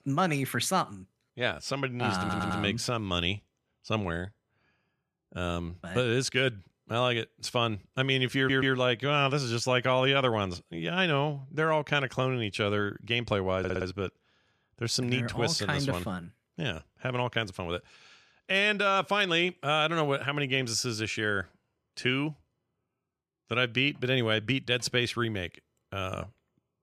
money for something. Yeah, somebody needs um, to make some money somewhere. Um, but, but it's good. I like it. It's fun. I mean, if you're like, oh, this is just like all the other ones. Yeah, I know they're all kind of cloning each other gameplay wise. But there's some and neat twists all kind in this of fun. one. Yeah, having all kinds of fun with it. And uh, finally, uh, I don't know what how many games this is this year, two that I beat. But anyway, I beat Dead Space Remake, uh,